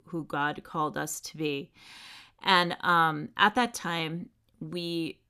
who God called us to be. And um, at that time, we